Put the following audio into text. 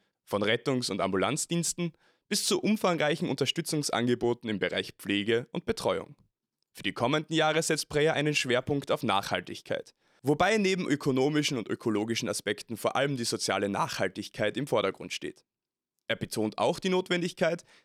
von Rettungs- und Ambulanzdiensten bis zu umfangreichen Unterstützungsangeboten im Bereich Pflege und Betreuung. Für die kommenden Jahre setzt Breyer einen Schwerpunkt auf Nachhaltigkeit, wobei neben ökonomischen und ökologischen Aspekten vor allem die soziale Nachhaltigkeit im Vordergrund steht. Er betont auch die Notwendigkeit,